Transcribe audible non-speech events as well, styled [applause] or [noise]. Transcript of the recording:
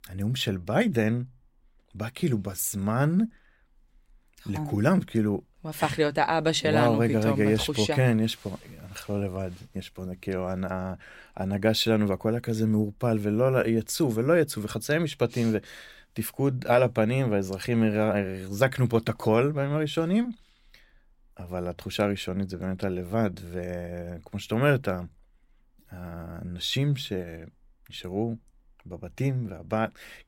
של ביידן בא כאילו בזמן [laughs] לכולם [laughs] כאילו הוא הפך להיות האבא שלנו [laughs] <וואו, laughs> פתאום רגע, רגע, יש, פה, כן, יש פה אנחנו לא לבד יש פה הנהגה שלנו והכל היה כזה מעורפל ולא יצאו ולא יצאו וחצאי משפטים. ו... תפקוד על הפנים והאזרחים הרזקנו פה את הכל בימים הראשונים, אבל התחושה הראשונית זה באמת הלבד וכמו שאתה אומר, האנשים שנשארו בבתים והבעל,